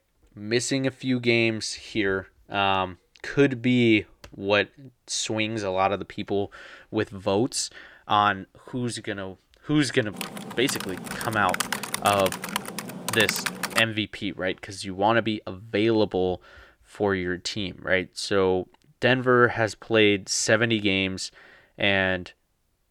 missing a few games here um, could be what swings a lot of the people with votes on who's gonna who's gonna basically come out of this MVP right? Because you want to be available for your team, right? So. Denver has played seventy games, and